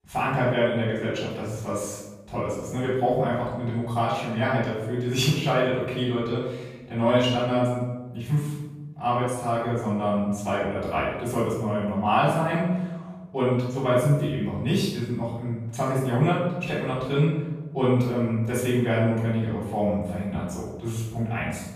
verankert werden in der Gesellschaft. Das ist was Tolles ist. Ne? wir brauchen einfach eine demokratische Mehrheit dafür, die sich entscheidet. Okay, Leute, der neue Standard sind nicht fünf Arbeitstage, sondern zwei oder drei. Das soll das neue Normal sein. Und so weit sind wir eben noch nicht. Wir sind noch im 20. Jahrhundert stecken wir noch drin. Und ähm, deswegen werden notwendige Reformen verhindert so. Das ist Punkt eins.